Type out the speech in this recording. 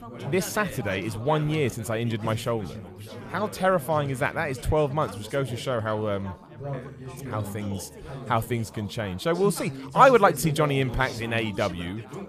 this Saturday is one year since I injured my shoulder. How terrifying is that? That is 12 months, which goes to show how um how things how things can change. So we'll see. I would like to see Johnny Impact in AEW,